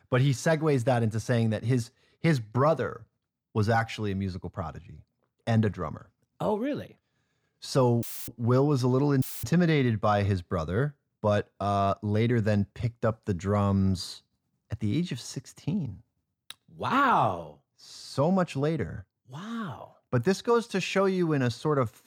but he segues that into saying that his his brother was actually a musical prodigy and a drummer. Oh, really? So, Will was a little intimidated by his brother, but uh, later then picked up the drums at the age of 16. Wow. So much later. Wow. But this goes to show you, in a sort of